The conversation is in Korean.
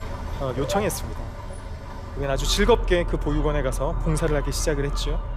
요청했습니다. 우리는 아주 즐겁게 그 보육원에 가서 봉사를 하기 시작을 했죠.